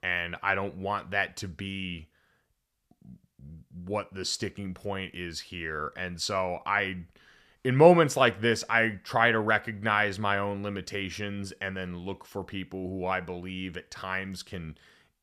And I don't want that to be what the sticking point is here. And so I. In moments like this, I try to recognize my own limitations and then look for people who I believe at times can